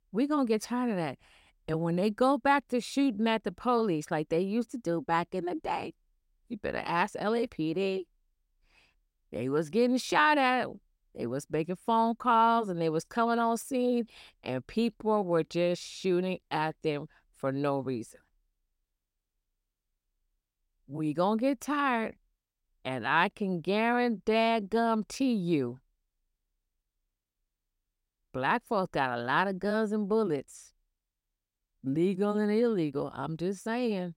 are gonna get tired of that. And when they go back to shooting at the police like they used to do back in the day, you better ask LAPD. They was getting shot at. Them. They was making phone calls and they was coming on scene and people were just shooting at them for no reason. We gonna get tired and I can guarantee gum to you Black folks got a lot of guns and bullets legal and illegal I'm just saying